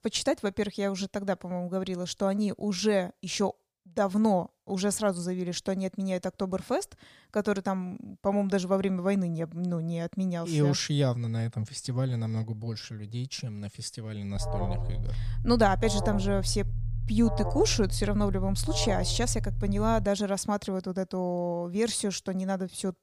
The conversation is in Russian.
почитать, во-первых, я уже тогда, по-моему, говорила, что они уже еще давно уже сразу заявили, что они отменяют Октоберфест, который там, по-моему, даже во время войны не, ну, не отменялся. И уж явно на этом фестивале намного больше людей, чем на фестивале настольных игр. Ну да, опять же, там же все Пьют и кушают все равно в любом случае, а сейчас я как поняла даже рассматривают вот эту версию, что не надо все